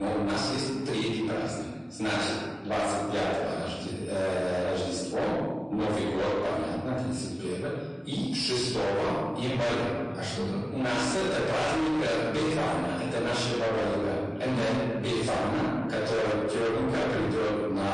но у нас есть третий праздник. Значит, 25-го Рожде... э, Рождество Новый год, понятно, 31-го, и 6 января. А что там? У нас это праздник Бефана, это наша Баба Яга. Это м-м. Бефана, которая тетенька придет на